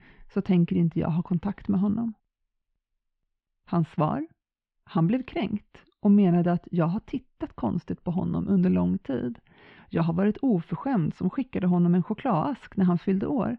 så tänker inte jag ha kontakt med honom. Hans svar han blev kränkt och menade att jag har tittat konstigt på honom under lång tid, jag har varit oförskämd som skickade honom en chokladask när han fyllde år